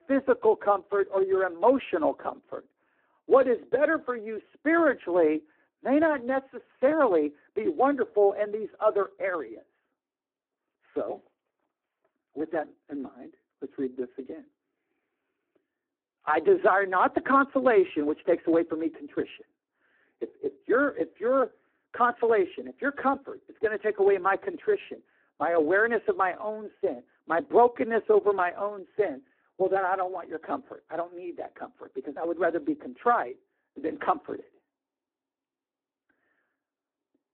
physical comfort, or your emotional comfort. What is better for you spiritually may not necessarily be wonderful in these other areas. So, with that in mind, let's read this again i desire not the consolation which takes away from me contrition if, if your if your consolation if your comfort is going to take away my contrition my awareness of my own sin my brokenness over my own sin well then i don't want your comfort i don't need that comfort because i would rather be contrite than comforted